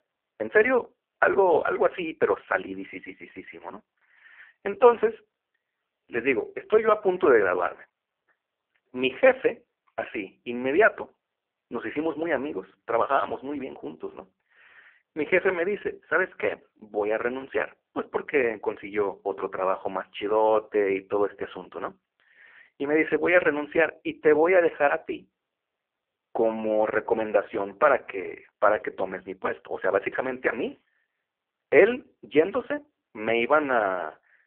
en serio, algo algo así, pero salí sí sí sí ¿no? Entonces, les digo, estoy yo a punto de graduarme. Mi jefe, así, inmediato, nos hicimos muy amigos, trabajábamos muy bien juntos, ¿no? Mi jefe me dice, ¿sabes qué? Voy a renunciar, pues porque consiguió otro trabajo más chidote y todo este asunto, ¿no? Y me dice, voy a renunciar y te voy a dejar a ti como recomendación para que, para que tomes mi puesto. O sea, básicamente a mí, él yéndose, me iban a,